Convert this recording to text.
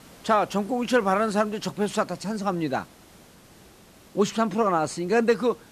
자 정권교체를 바라는 사람들이 적폐수사 다 찬성합니다 53%가 나왔으니까 근데그